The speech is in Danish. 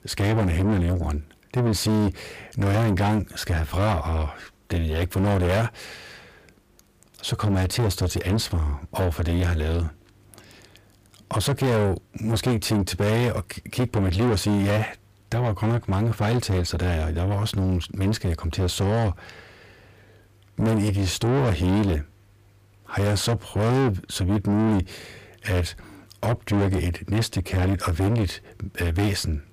skaberne af himlen og jorden. Det vil sige, når jeg engang skal have fra, og det ved jeg ikke, hvornår det er, så kommer jeg til at stå til ansvar over for det, jeg har lavet. Og så kan jeg jo måske tænke tilbage og k- kigge på mit liv og sige, ja, der var godt nok mange fejltagelser der, og der var også nogle mennesker, jeg kom til at sove, men i det store hele har jeg så prøvet så vidt muligt at opdyrke et næste kærligt og venligt væsen.